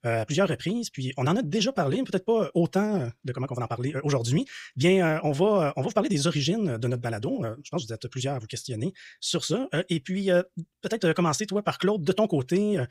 à euh, plusieurs reprises, puis on en a déjà parlé, mais peut-être pas autant euh, de comment on va en parler euh, aujourd'hui. Bien, euh, on, va, euh, on va vous parler des origines euh, de notre balado. Euh, je pense que vous êtes plusieurs à vous questionner sur ça. Euh, et puis, euh, peut-être commencer, toi, par Claude, de ton côté.